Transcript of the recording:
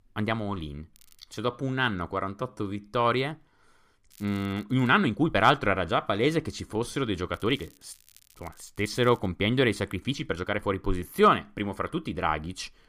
Andiamo all'in Cioè dopo un anno, 48 vittorie um, In un anno in cui peraltro era già palese Che ci fossero dei giocatori che st- Stessero compiendo dei sacrifici per giocare fuori posizione, primo fra tutti Dragic,